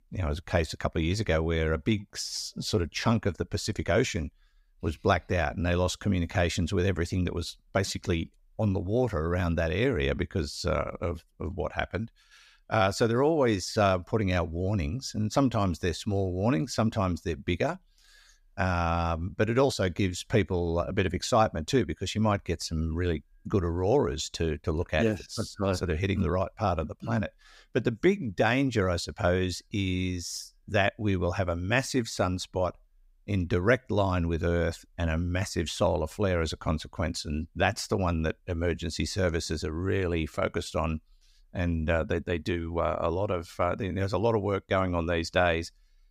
know, was a case a couple of years ago where a big s- sort of chunk of the Pacific Ocean was blacked out, and they lost communications with everything that was basically on the water around that area because uh, of, of what happened. Uh, so they're always uh, putting out warnings, and sometimes they're small warnings, sometimes they're bigger. Um, but it also gives people a bit of excitement too because you might get some really good auroras to, to look at. Yes, right. so sort they're of hitting the right part of the planet. but the big danger, i suppose, is that we will have a massive sunspot in direct line with earth and a massive solar flare as a consequence. and that's the one that emergency services are really focused on. and uh, they, they do uh, a lot of. Uh, there's a lot of work going on these days.